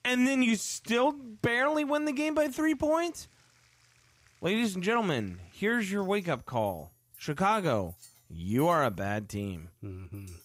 and then you still barely win the game by three points, ladies and gentlemen, here's your wake up call: Chicago, you are a bad team.